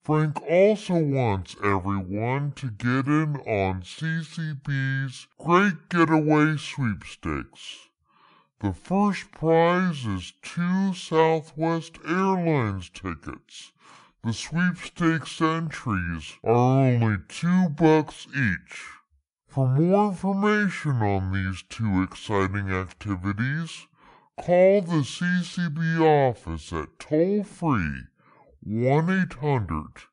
Frank also wants everyone to get in on CCB's great getaway sweepstakes. The first prize is two Southwest Airlines tickets. The sweepstakes entries are only two bucks each. For more information on these two exciting activities, call the CCB office at toll free 1 800